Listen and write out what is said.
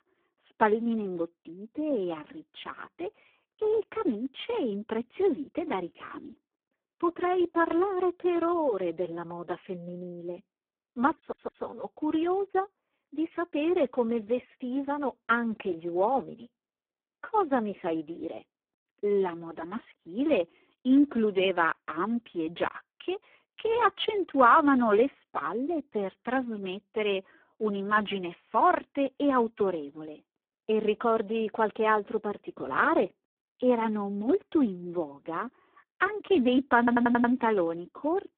spalline imbottite e arricciate e camicie impreziosite da ricami. Potrei parlare per ore della moda femminile, ma sono curiosa di sapere come vestivano anche gli uomini. Cosa mi sai dire? La moda maschile includeva ampie giacche che accentuavano le spalle per trasmettere un'immagine forte e autorevole. E ricordi qualche altro particolare? Erano molto in voga anche dei pantaloni